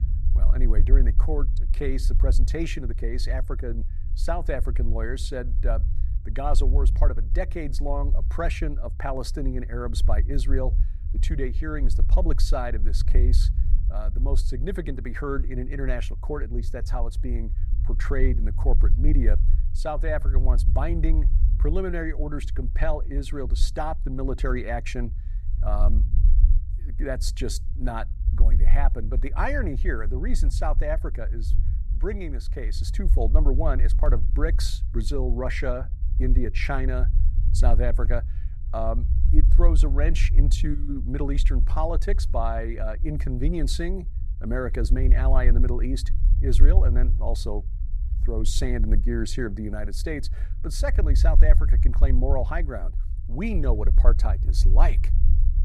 well anyway during the court case the presentation of the case African South African lawyers said uh, the Gaza war is part of a decades long oppression of Palestinian Arabs by Israel the two day hearing is the public side of this case uh, the most significant to be heard in an international court, at least that's how it's being portrayed in the corporate media. South Africa wants binding preliminary orders to compel Israel to stop the military action. Um, that's just not going to happen. But the irony here, the reason South Africa is bringing this case is twofold. Number one, as part of BRICS, Brazil, Russia, India, China, South Africa, um, it throws a wrench into Middle Eastern politics by uh, inconveniencing america 's main ally in the Middle East, Israel, and then also throws sand in the gears here of the United States, but secondly, South Africa can claim moral high ground. We know what apartheid is like;